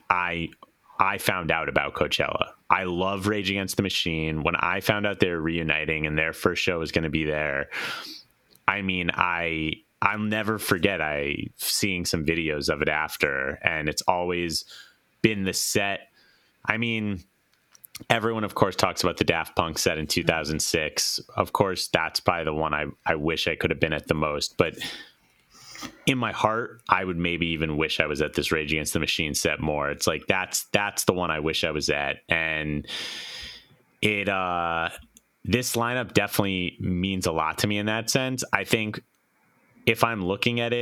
I I found out about Coachella i love rage against the machine when i found out they were reuniting and their first show was going to be there i mean i i'll never forget i seeing some videos of it after and it's always been the set i mean everyone of course talks about the daft punk set in 2006 of course that's probably the one i, I wish i could have been at the most but in my heart i would maybe even wish i was at this rage against the machine set more it's like that's that's the one i wish i was at and it uh this lineup definitely means a lot to me in that sense i think if i'm looking at